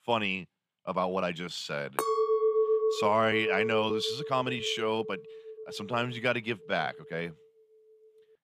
funny about what I just said. Sorry, I know this is a comedy show, but sometimes you got to give back, okay?